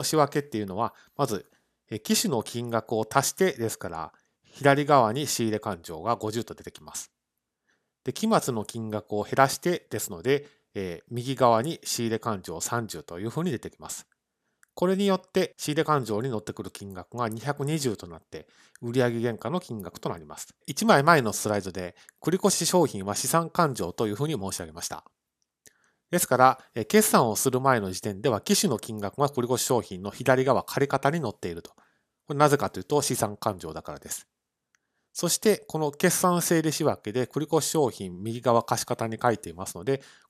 仕分けっていうのは、まず、機種の金額を足してですから、左側に仕入れ勘定が50と出てきますで。期末の金額を減らしてですので、右側に仕入れ勘定30というふうに出てきます。これによって仕入れ勘定に乗ってくる金額が220となって売上原減価の金額となります。1枚前のスライドで繰越商品は資産勘定というふうに申し上げました。ですから、決算をする前の時点では機種の金額が繰越商品の左側借り方に乗っていると。なぜかというと資産勘定だからです。そしてこの決算整理仕分けで繰り越し商品右側貸し方に書いていますので